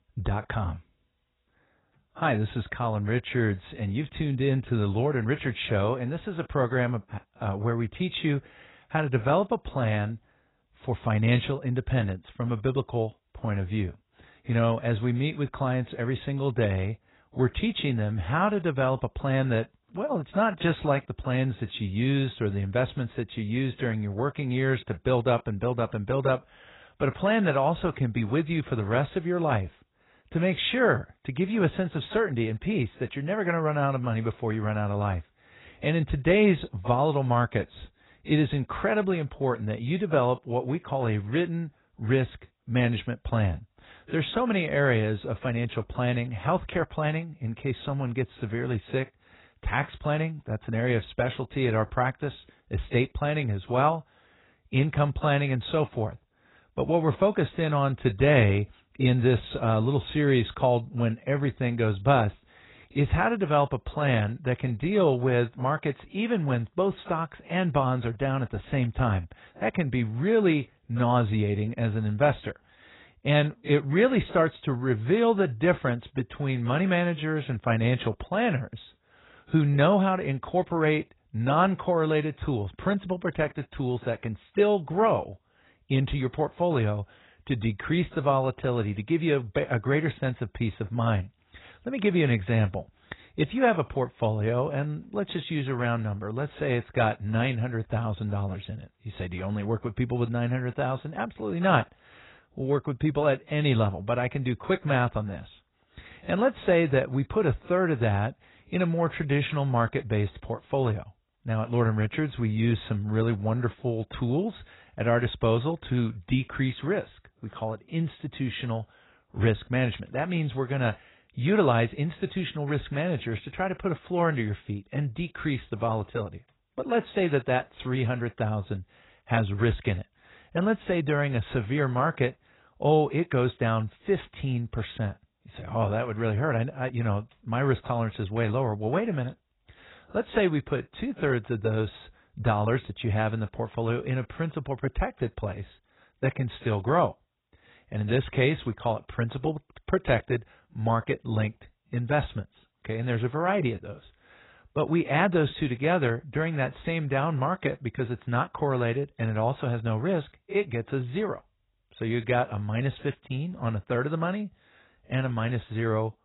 Hi, this is Colin Richards and you've tuned in to the Lord and Richards show and this is a program uh, where we teach you how to develop a plan for financial independence from a biblical point of view. You know, as we meet with clients every single day, we're teaching them how to develop a plan that well, it's not just like the plans that you used or the investments that you used during your working years to build up and build up and build up, but a plan that also can be with you for the rest of your life to make sure to give you a sense of certainty and peace that you're never going to run out of money before you run out of life. And in today's volatile markets, it is incredibly important that you develop what we call a written risk management plan. There's so many areas of financial planning, healthcare planning in case someone gets severely sick, tax planning, that's an area of specialty at our practice, estate planning as well, income planning and so forth. But what we're focused in on today in this uh, little series called When Everything Goes Bust is how to develop a plan that can deal with markets even when both stocks and bonds are down at the same time. That can be really nauseating as an investor. And it really starts to reveal the difference between money managers and financial planners who know how to incorporate non correlated tools, principal protected tools that can still grow. Into your portfolio to decrease the volatility, to give you a, a greater sense of peace of mind. Let me give you an example. If you have a portfolio and let's just use a round number, let's say it's got $900,000 in it. You say, Do you only work with people with $900,000? Absolutely not. We'll work with people at any level, but I can do quick math on this. And let's say that we put a third of that in a more traditional market based portfolio. Now at Lord and Richards, we use some really wonderful tools at our disposal to decrease risk. We call it institutional risk management. That means we're going to utilize institutional risk managers to try to put a floor under your feet and decrease the volatility. But let's say that that three hundred thousand has risk in it, and let's say during a severe market, oh, it goes down fifteen percent. You say, oh, that would really hurt. I, I, you know, my risk tolerance is way lower. Well, wait a minute. Let's say we put two thirds of those dollars that you have in the portfolio in a principal protected place that can still grow. And in this case, we call it principal protected market linked investments. Okay. And there's a variety of those. But we add those two together during that same down market because it's not correlated and it also has no risk, it gets a zero. So you've got a minus 15 on a third of the money and a minus zero